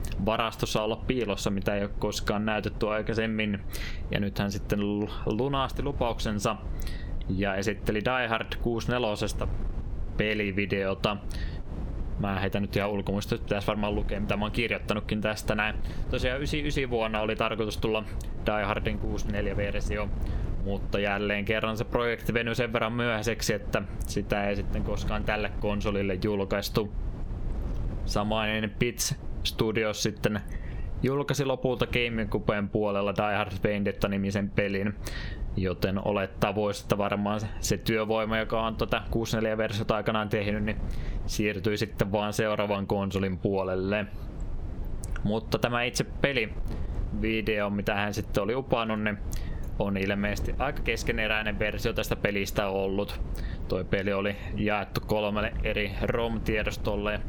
varastossa olla piilossa, mitä ei ole koskaan näytetty aikaisemmin. Ja nyt hän sitten lunasti lupauksensa ja esitteli Die Hard 64 pelivideota. Mä heitän nyt ihan ulkomuista, että pitäisi varmaan lukea, mitä mä oon kirjoittanutkin tästä näin. Tosiaan 99 vuonna oli tarkoitus tulla Die Hardin 64-versio, mutta jälleen kerran se projekti venyi sen verran myöhäiseksi, että sitä ei sitten koskaan tälle konsolille julkaistu. Samainen Pits Studios sitten julkaisi lopulta Gamecubeen puolella Die Hard nimisen pelin, joten olettaa voisi, että varmaan se työvoima, joka on tuota 64-versiota aikanaan tehnyt, niin siirtyi sitten vaan seuraavan konsolin puolelle. Mutta tämä itse peli video, mitä hän sitten oli upannut, niin on ilmeisesti aika keskeneräinen versio tästä pelistä ollut. Tuo peli oli jaettu kolmelle eri ROM-tiedostolle.